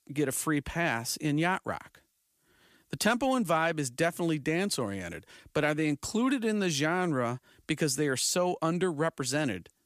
get a free pass in yacht rock the tempo and vibe is definitely dance oriented but are they included in the genre because they are so underrepresented